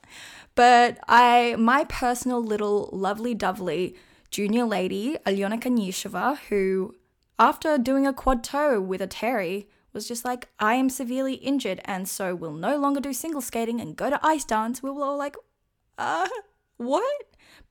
but i my personal little lovely dovely junior lady aliona kanyeshova who after doing a quad toe with a terry was just like I am severely injured and so we'll no longer do single skating and go to ice dance we were all like uh, what